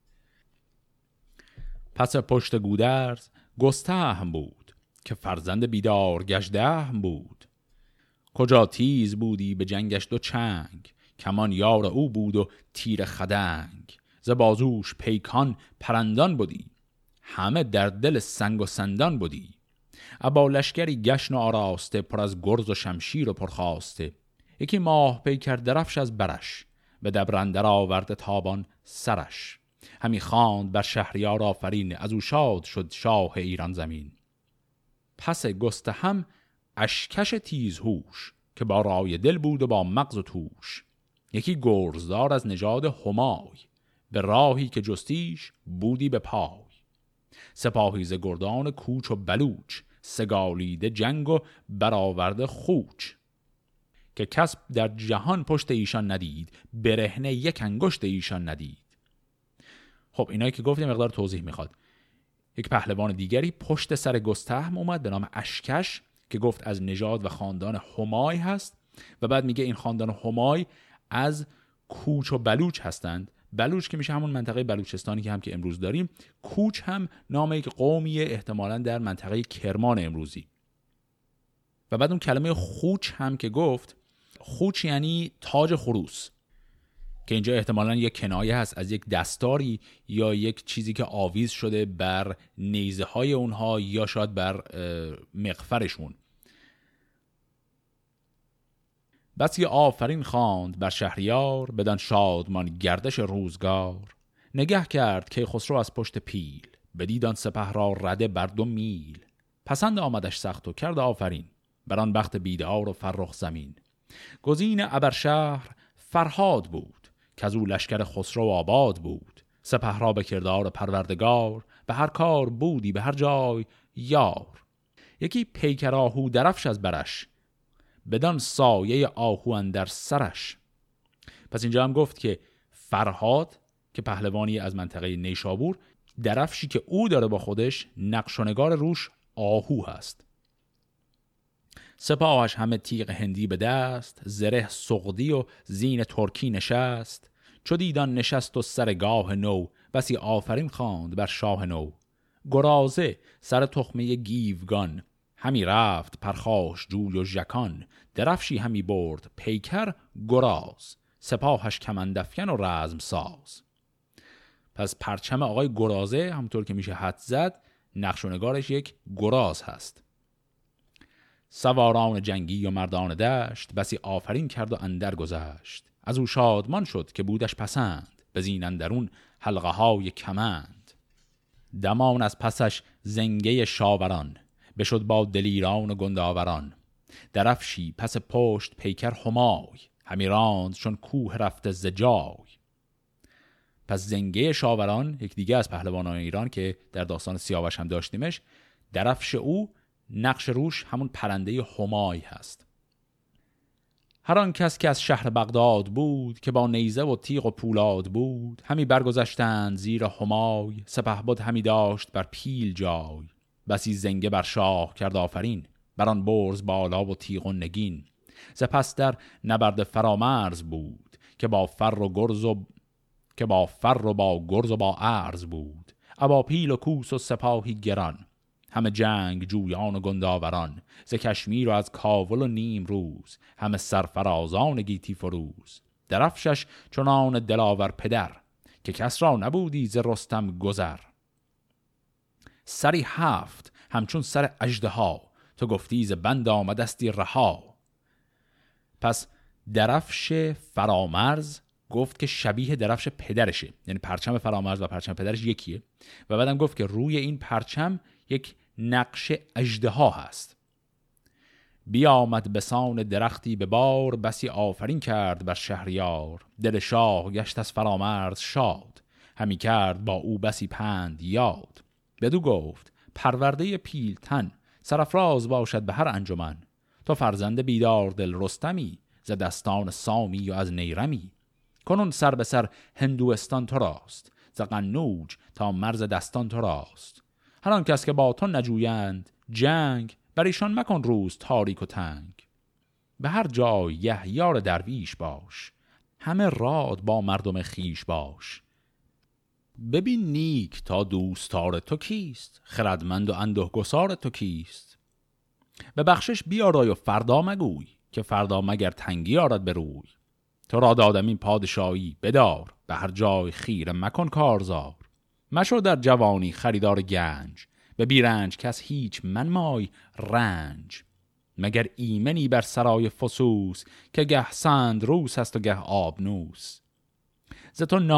پس پشت گودرز گسته هم بود که فرزند بیدار گشده هم بود کجا تیز بودی به جنگش دو چنگ کمان یار او بود و تیر خدنگ ز بازوش پیکان پرندان بودی همه در دل سنگ و سندان بودی ابا لشکری گشن و آراسته پر از گرز و شمشیر و پرخواسته یکی ماه پیکر درفش از برش به دبرندر آورد تابان سرش همی خاند بر شهریار آفرین از او شاد شد شاه ایران زمین پس گست هم اشکش تیز هوش که با رای دل بود و با مغز و توش یکی گرزدار از نژاد همای به راهی که جستیش بودی به پای سپاهی ز گردان کوچ و بلوچ سگالیده جنگ و برآورده خوچ که کس در جهان پشت ایشان ندید برهنه یک انگشت ایشان ندید خب اینایی که گفتیم مقدار توضیح میخواد یک پهلوان دیگری پشت سر گستهم اومد به نام اشکش که گفت از نژاد و خاندان حمای هست و بعد میگه این خاندان حمای از کوچ و بلوچ هستند بلوچ که میشه همون منطقه بلوچستانی که هم که امروز داریم کوچ هم نام یک قومی احتمالا در منطقه کرمان امروزی و بعد اون کلمه خوچ هم که گفت خوچ یعنی تاج خروس که اینجا احتمالا یک کنایه هست از یک دستاری یا یک چیزی که آویز شده بر نیزه های اونها یا شاید بر مقفرشون بسی آفرین خواند بر شهریار بدن شادمان گردش روزگار نگه کرد که خسرو از پشت پیل بدیدان سپه را رده بر دو میل پسند آمدش سخت و کرد آفرین بران بخت بیدار و فرخ زمین گزین ابر شهر فرهاد بود که از او لشکر خسرو آباد بود سپه را به کردار پروردگار به هر کار بودی به هر جای یار یکی پیکراهو درفش از برش بدان سایه آهو در سرش پس اینجا هم گفت که فرهاد که پهلوانی از منطقه نیشابور درفشی که او داره با خودش نقشنگار روش آهو هست سپاهش همه تیغ هندی به دست زره سقدی و زین ترکی نشست چو دیدان نشست و سرگاه نو بسی آفرین خواند بر شاه نو گرازه سر تخمه گیوگان همی رفت پرخاش جوی و ژکان، درفشی همی برد پیکر گراز سپاهش کمندفکن و رزم ساز پس پرچم آقای گرازه همطور که میشه حد زد نگارش یک گراز هست سواران جنگی و مردان دشت بسی آفرین کرد و اندر گذشت از او شادمان شد که بودش پسند به زین اندرون حلقه های کمند دمان از پسش زنگه شاوران بشد با دلیران و گنداوران درفشی پس پشت پیکر همای همیران چون کوه رفته زجای پس زنگه شاوران یک دیگه از پهلوانان ایران که در داستان سیاوش هم داشتیمش درفش او نقش روش همون پرنده همای هست هران کس که از شهر بغداد بود که با نیزه و تیغ و پولاد بود همی برگذشتند زیر حمای سپه بود همی داشت بر پیل جای بسی زنگه بر شاه کرد آفرین بر آن برز بالا با و تیغ و نگین ز پس در نبرد فرامرز بود که با فر و گرز و که با فر و با گرز و با بود ابا پیل و کوس و سپاهی گران همه جنگ جویان و گنداوران ز کشمیر و از کاول و نیم روز همه سرفرازان گیتی فروز درفشش چنان دلاور پدر که کس را نبودی ز رستم گذر سری هفت همچون سر اجده ها تو گفتی ز بند آمدستی رها پس درفش فرامرز گفت که شبیه درفش پدرشه یعنی پرچم فرامرز و پرچم پدرش یکیه و بعدم گفت که روی این پرچم یک نقش اجده ها هست بی آمد به سان درختی به بار بسی آفرین کرد بر شهریار دل شاه گشت از فرامرز شاد همی کرد با او بسی پند یاد بدو گفت پرورده پیل تن سرفراز باشد به هر انجمن تا فرزند بیدار دل رستمی ز دستان سامی و از نیرمی کنون سر به سر هندوستان تو راست ز قنوج تا مرز دستان تو راست هران کس که با تو نجویند جنگ بر ایشان مکن روز تاریک و تنگ به هر جای یه یار درویش باش همه راد با مردم خیش باش ببین نیک تا دوستار تو کیست خردمند و انده گسار تو کیست به بخشش بیارای و فردا مگوی که فردا مگر تنگی آرد به روی تو را دادم این پادشاهی بدار به هر جای خیر مکن کارزار مشو در جوانی خریدار گنج به بیرنج کس هیچ من مای رنج مگر ایمنی بر سرای فسوس که گه سند روس است و گه آب نوست ز تو